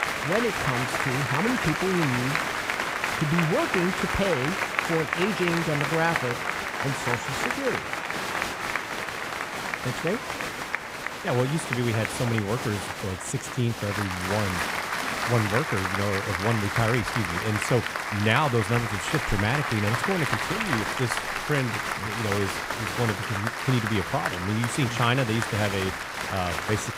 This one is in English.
When it comes to how many people you need to be working to pay for an aging demographic and Social Security, don't you think? Yeah. Well, it used to be we had so many workers for like sixteen for every one, one worker, you know, or, or one retiree, excuse me. And so now those numbers have shifted dramatically, and that's going to continue if this trend, you know, is, is going to be continue to be a problem. I mean, you've seen China; they used to have a uh,